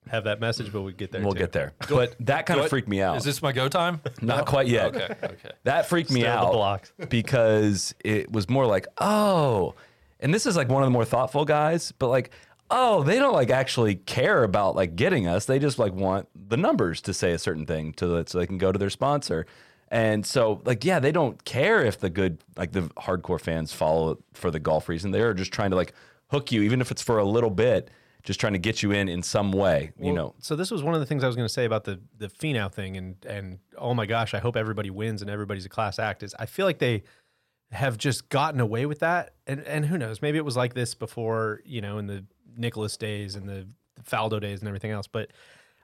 Have that message, but we'll get there. We'll too. get there. But that kind Do of what? freaked me out. Is this my go time? Not no. quite yet. Okay. okay. That freaked Still me out. The because it was more like, oh, and this is like one of the more thoughtful guys, but like, oh, they don't like actually care about like getting us. They just like want the numbers to say a certain thing to that so they can go to their sponsor. And so, like, yeah, they don't care if the good, like the hardcore fans follow for the golf reason. They are just trying to like hook you, even if it's for a little bit just trying to get you in in some way, you well, know. So this was one of the things I was going to say about the the Fino thing and and oh my gosh, I hope everybody wins and everybody's a class act is I feel like they have just gotten away with that and and who knows, maybe it was like this before, you know, in the Nicholas days and the Faldo days and everything else, but